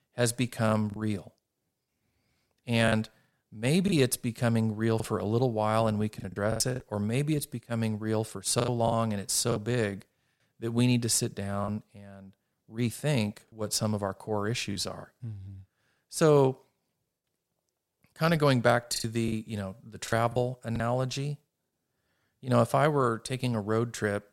has become real. And maybe it's becoming real for a little while and we can address it or maybe it's becoming real for so long and it's so big that we need to sit down and rethink what some of our core issues are mm-hmm. so kind of going back to the you know the travel analogy you know if i were taking a road trip